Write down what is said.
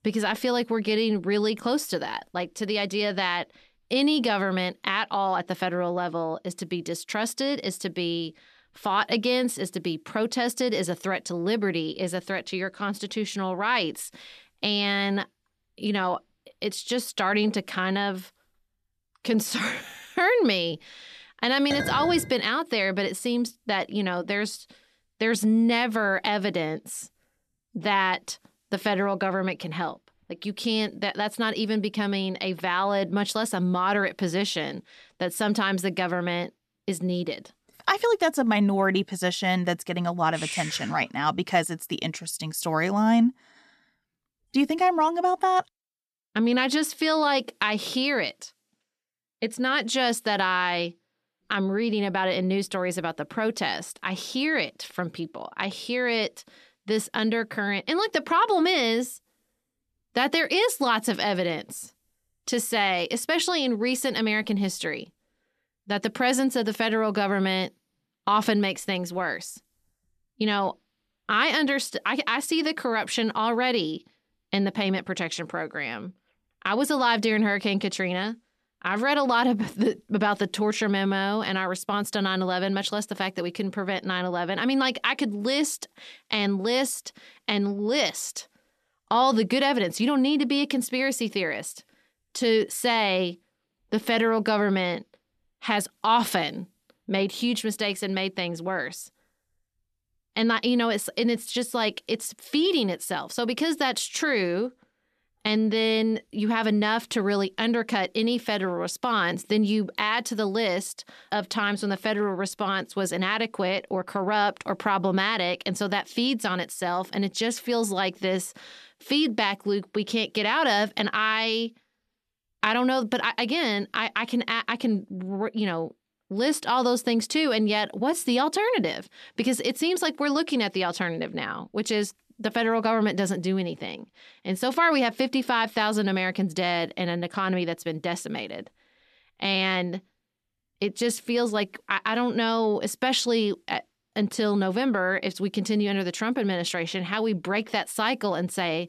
Because I feel like we're getting really close to that, like to the idea that any government at all at the federal level is to be distrusted, is to be fought against is to be protested is a threat to liberty is a threat to your constitutional rights and you know it's just starting to kind of concern me and i mean it's always been out there but it seems that you know there's there's never evidence that the federal government can help like you can't that that's not even becoming a valid much less a moderate position that sometimes the government is needed I feel like that's a minority position that's getting a lot of attention right now because it's the interesting storyline. Do you think I'm wrong about that? I mean, I just feel like I hear it. It's not just that I I'm reading about it in news stories about the protest. I hear it from people. I hear it this undercurrent. And like the problem is that there is lots of evidence to say, especially in recent American history that the presence of the federal government often makes things worse you know i understand I, I see the corruption already in the payment protection program i was alive during hurricane katrina i've read a lot of the, about the torture memo and our response to 9-11 much less the fact that we couldn't prevent 9-11 i mean like i could list and list and list all the good evidence you don't need to be a conspiracy theorist to say the federal government has often made huge mistakes and made things worse. And that you know it's and it's just like it's feeding itself. So because that's true and then you have enough to really undercut any federal response, then you add to the list of times when the federal response was inadequate or corrupt or problematic and so that feeds on itself and it just feels like this feedback loop we can't get out of and I I don't know, but I, again, I, I can I can you know list all those things too, and yet what's the alternative? Because it seems like we're looking at the alternative now, which is the federal government doesn't do anything, and so far we have fifty five thousand Americans dead and an economy that's been decimated, and it just feels like I, I don't know, especially at, until November, if we continue under the Trump administration, how we break that cycle and say